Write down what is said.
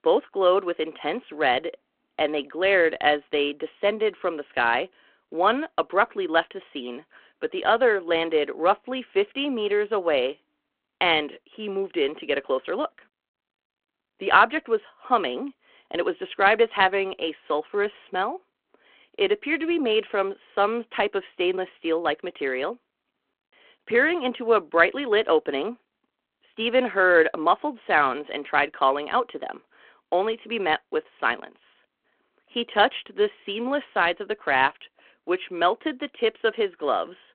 Both glowed with intense red and they glared as they descended from the sky. One abruptly left the scene, but the other landed roughly 50 meters away and he moved in to get a closer look. The object was humming and it was described as having a sulfurous smell. It appeared to be made from some type of stainless steel like material. Peering into a brightly lit opening, Stephen heard muffled sounds and tried calling out to them, only to be met with silence. He touched the seamless sides of the craft, which melted the tips of his gloves,